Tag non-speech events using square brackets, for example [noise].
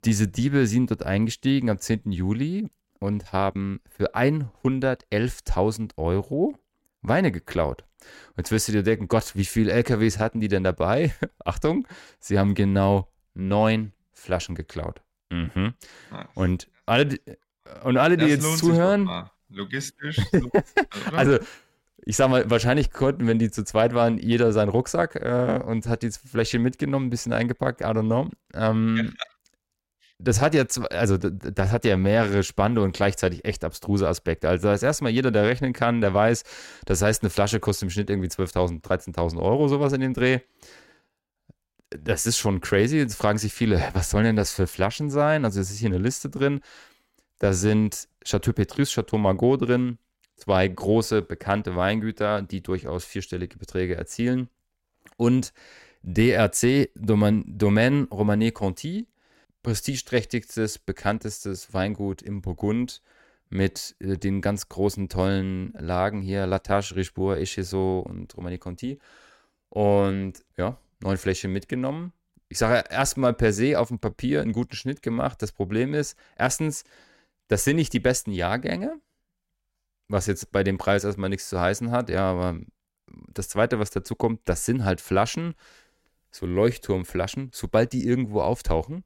diese Diebe sind dort eingestiegen am 10. Juli und haben für 111.000 Euro Weine geklaut. Und jetzt wirst du dir denken: Gott, wie viele LKWs hatten die denn dabei? [laughs] Achtung, sie haben genau neun Flaschen geklaut. Mhm. Und, alle, und alle, die jetzt zuhören, logistisch. Also. [laughs] Ich sag mal, wahrscheinlich konnten, wenn die zu zweit waren, jeder seinen Rucksack äh, und hat die Fläche mitgenommen, ein bisschen eingepackt. I don't know. Ähm, ja. das, hat ja, also das, das hat ja mehrere spannende und gleichzeitig echt abstruse Aspekte. Also, als heißt, erstmal Mal, jeder, der rechnen kann, der weiß, das heißt, eine Flasche kostet im Schnitt irgendwie 12.000, 13.000 Euro, sowas in dem Dreh. Das ist schon crazy. Jetzt fragen sich viele, was sollen denn das für Flaschen sein? Also, es ist hier eine Liste drin. Da sind Chateau Petrus, Chateau Margot drin zwei große bekannte Weingüter, die durchaus vierstellige Beträge erzielen und DRC Domaine Domain Romanée Conti, prestigeträchtigstes, bekanntestes Weingut im Burgund mit äh, den ganz großen tollen Lagen hier La Richebourg, Puisseaux und Romanée Conti und ja neun Fläche mitgenommen. Ich sage erstmal per se auf dem Papier einen guten Schnitt gemacht. Das Problem ist erstens, das sind nicht die besten Jahrgänge was jetzt bei dem Preis erstmal nichts zu heißen hat. Ja, aber das Zweite, was dazu kommt, das sind halt Flaschen, so Leuchtturmflaschen. Sobald die irgendwo auftauchen,